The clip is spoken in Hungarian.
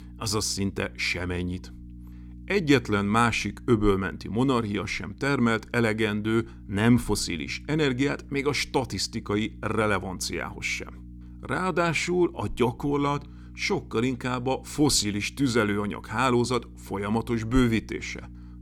azaz szinte semennyit egyetlen másik öbölmenti monarchia sem termelt elegendő nem foszilis energiát, még a statisztikai relevanciához sem. Ráadásul a gyakorlat sokkal inkább a foszilis tüzelőanyag hálózat folyamatos bővítése.